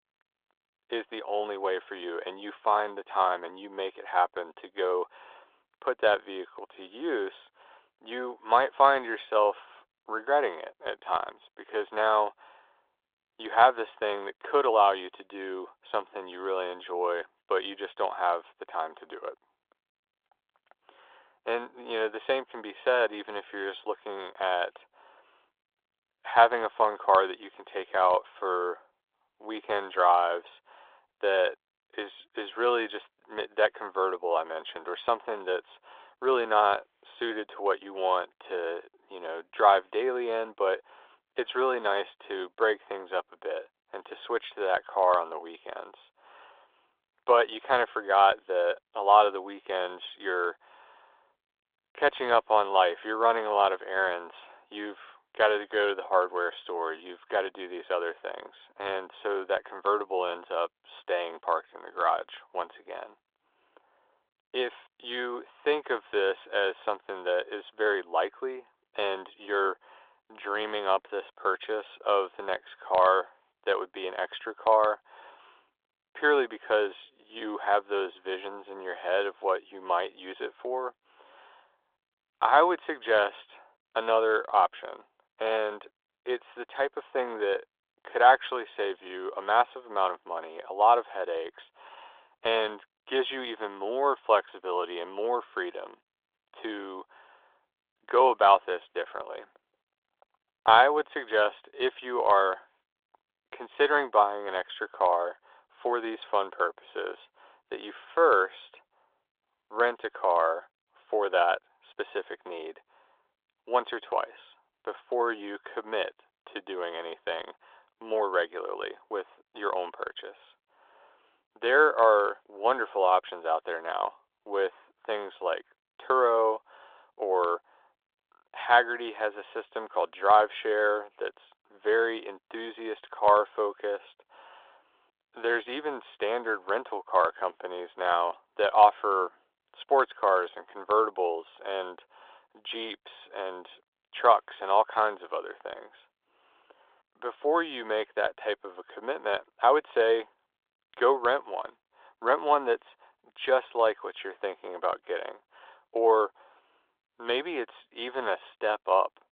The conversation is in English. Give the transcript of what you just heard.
is the only way for you, and you find the time and you make it happen to go put that vehicle to use, you might find yourself regretting it at times because now you have this thing that could allow you to do something you really enjoy but you just don't have the time to do it. And you know the same can be said even if you're just looking at having a fun car that you can take out for weekend drives that is is really just that convertible I mentioned or something that's really not suited to what you want to You know, drive daily in, but it's really nice to break things up a bit and to switch to that car on the weekends. But you kind of forgot that a lot of the weekends you're catching up on life, you're running a lot of errands, you've got to go to the hardware store, you've got to do these other things. And so that convertible ends up staying parked in the garage once again. If you think of this as something that is very likely. And you're dreaming up this purchase of the next car that would be an extra car purely because you have those visions in your head of what you might use it for. I would suggest another option. And it's the type of thing that could actually save you a massive amount of money, a lot of headaches, and gives you even more flexibility and more freedom to. Go about this differently. I would suggest, if you are considering buying an extra car for these fun purposes, that you first rent a car for that specific need once or twice before you commit to doing anything more regularly with your own purchase. There are wonderful options out there now with things like Turo or haggerty has a system called driveshare that's very enthusiast car focused there's even standard rental car companies now that offer sports cars and convertibles and jeeps and trucks and all kinds of other things before you make that type of a commitment i would say go rent one rent one that's just like what you're thinking about getting or Maybe it's even a step up